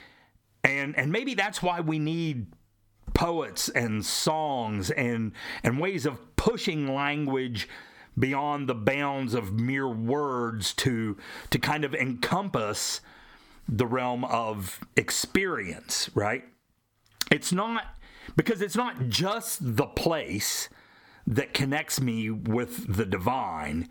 and and maybe that's why we need. Poets and songs and, and ways of pushing language beyond the bounds of mere words to to kind of encompass the realm of experience. Right? It's not because it's not just the place that connects me with the divine.